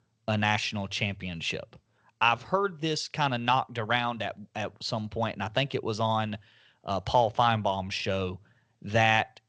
a national championship i've heard this kind of knocked around at, at some point and i think it was on uh, paul feinbaum's show that,